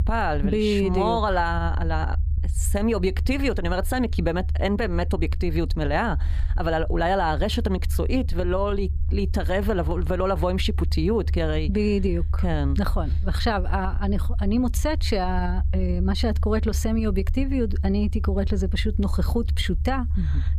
ב- ולשמור דיוק. על ה... על ה- סמי אובייקטיביות, אני אומרת סמי, כי באמת, אין באמת אובייקטיביות מלאה, אבל אולי על הרשת המקצועית ולא להתערב ולבוא, ולא לבוא עם שיפוטיות, כי הרי... בדיוק, כן. נכון. ועכשיו, אני, אני מוצאת שמה שאת קוראת לו סמי אובייקטיביות, אני הייתי קוראת לזה פשוט נוכחות פשוטה, mm-hmm.